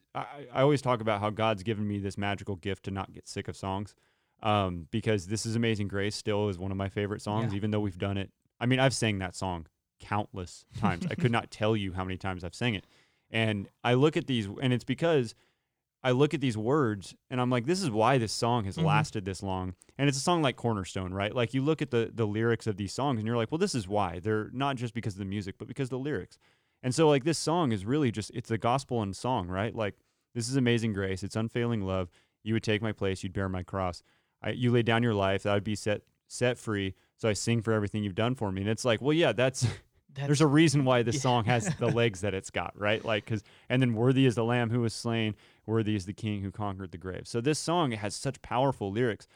I, I always talk about how god's given me this magical gift to not get sick of songs um, because this is amazing grace still is one of my favorite songs yeah. even though we've done it i mean i've sang that song countless times i could not tell you how many times i've sang it and i look at these and it's because I look at these words and I'm like, this is why this song has mm-hmm. lasted this long. And it's a song like Cornerstone, right? Like you look at the the lyrics of these songs and you're like, well, this is why they're not just because of the music, but because of the lyrics. And so like this song is really just it's a gospel and song, right? Like this is Amazing Grace, it's unfailing love. You would take my place, you'd bear my cross. I, you laid down your life that I'd be set set free. So I sing for everything you've done for me. And it's like, well, yeah, that's, that's there's a reason why this yeah. song has the legs that it's got, right? Like because and then worthy is the Lamb who was slain. Worthy is the king who conquered the grave. So, this song has such powerful lyrics.